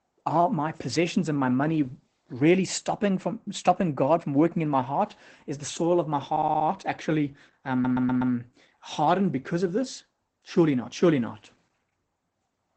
are my possessions and my money really stopping from stopping God from working in my heart? Is the soil of my heart actually um, hardened because of this? Surely not, surely not.